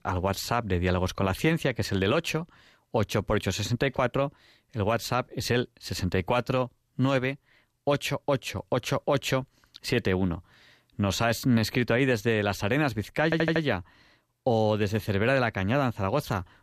al WhatsApp de Diálogos con la Ciencia, que es el del cuatro. el WhatsApp es el 649888871. Nos han escrito ahí desde Las Arenas, Vizcaya, o desde Cervera de la Cañada, en Zaragoza,